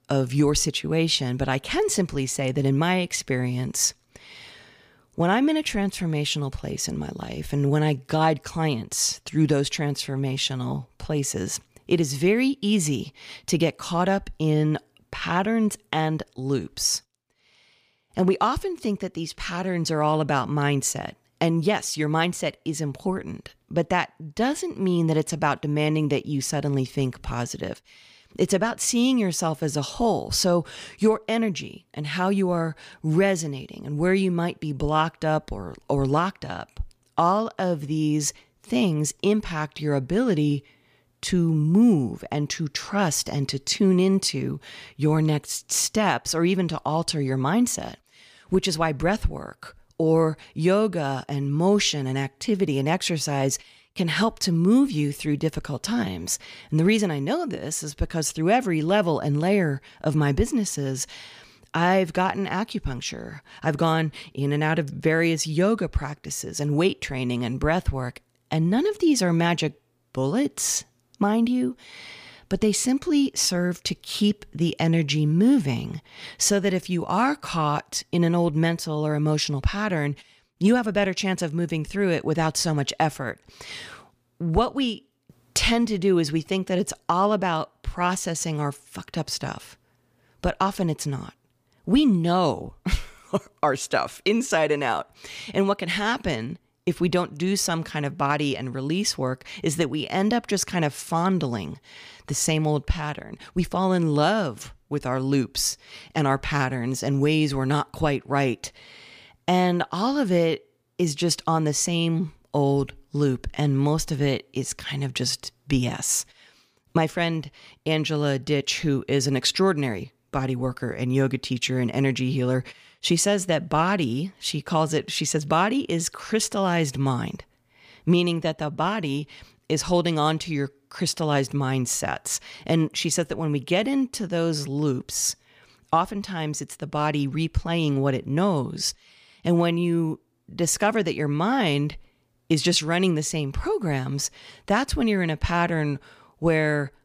of your situation. But I can simply say that in my experience, when I'm in a transformational place in my life, and when I guide clients through those transformational places, it is very easy to get caught up in patterns and loops. And we often think that these patterns are all about mindset. And yes, your mindset is important, but that doesn't mean that it's about demanding that you suddenly think positive. It's about seeing yourself as a whole. So, your energy and how you are resonating and where you might be blocked up or, or locked up, all of these things impact your ability to move and to trust and to tune into your next steps or even to alter your mindset. Which is why breath work or yoga and motion and activity and exercise can help to move you through difficult times. And the reason I know this is because through every level and layer of my businesses, I've gotten acupuncture. I've gone in and out of various yoga practices and weight training and breath work. And none of these are magic bullets, mind you. But they simply serve to keep the energy moving so that if you are caught in an old mental or emotional pattern, you have a better chance of moving through it without so much effort. What we tend to do is we think that it's all about processing our fucked up stuff, but often it's not. We know our stuff inside and out. And what can happen? If we don't do some kind of body and release work, is that we end up just kind of fondling the same old pattern. We fall in love with our loops and our patterns and ways we're not quite right. And all of it is just on the same old loop. And most of it is kind of just BS. My friend, Angela Ditch, who is an extraordinary body worker and yoga teacher and energy healer, she says that body, she calls it, she says body is crystallized mind, meaning that the body is holding on to your crystallized mindsets. And she says that when we get into those loops, oftentimes it's the body replaying what it knows. And when you discover that your mind is just running the same programs, that's when you're in a pattern where